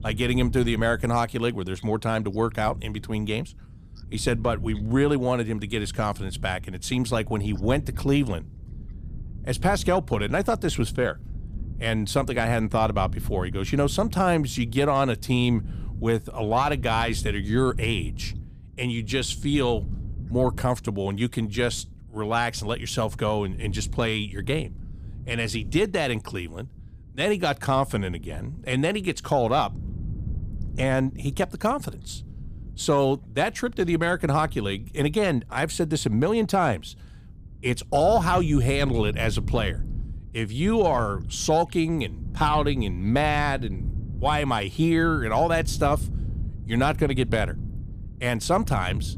by getting him to the American Hockey League where there's more time to work out in between games. He said, but we really wanted him to get his confidence back. And it seems like when he went to Cleveland, as Pascal put it, and I thought this was fair and something I hadn't thought about before, he goes, you know, sometimes you get on a team with a lot of guys that are your age. And you just feel more comfortable and you can just relax and let yourself go and, and just play your game. And as he did that in Cleveland, then he got confident again. And then he gets called up and he kept the confidence. So that trip to the American Hockey League, and again, I've said this a million times it's all how you handle it as a player. If you are sulking and pouting and mad and why am I here and all that stuff, you're not going to get better. And sometimes